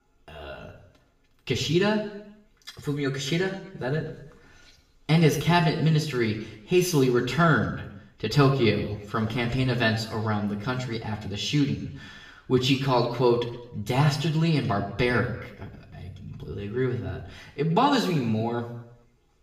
Kishida? Fumio Kishida? Is that it? And his cabinet ministry hastily returned to Tokyo from campaign events around the country after the shooting, which he called, quote, dastardly and barbaric. I completely agree with that. It bothers me more,